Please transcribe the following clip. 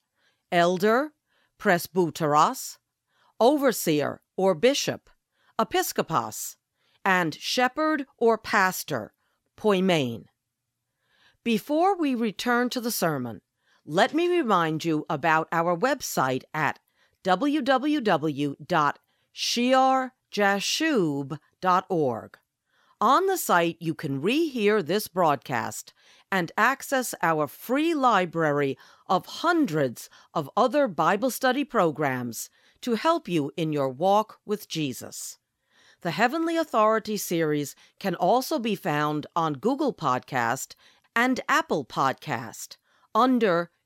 elder, presbyteros, overseer or bishop, episkopos, and shepherd or pastor, poimain. Before we return to the sermon, let me remind you about our website at www.shiarjashub.org. On the site, you can rehear this broadcast and access our free library of hundreds of other Bible study programs to help you in your walk with Jesus. The Heavenly Authority series can also be found on Google Podcast and Apple Podcast under